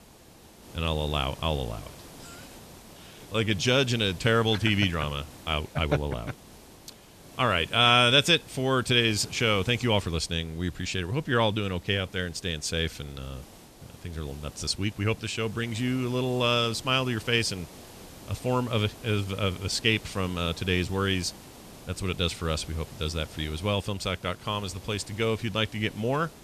And I'll allow I'll allow it. Like a judge in a terrible TV drama, I, I will allow it. All right, uh, that's it for today's show. Thank you all for listening. We appreciate it. We hope you're all doing okay out there and staying safe. And uh, things are a little nuts this week. We hope the show brings you a little uh, smile to your face and a form of a, of, of escape from uh, today's worries. That's what it does for us. We hope it does that for you as well. Filmsack.com is the place to go if you'd like to get more.